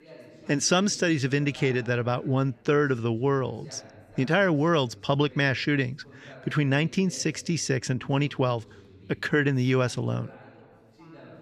And some studies have indicated that about one third of the world's the entire world's public mass shootings between 1966 and 2012 occurred in the US alone.